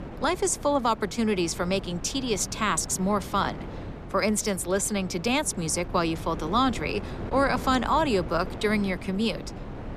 life is full of opportunities for making tedious tasks more fun. For instance, listening to dance music while you fold the laundry or a fun audiobook during your commute.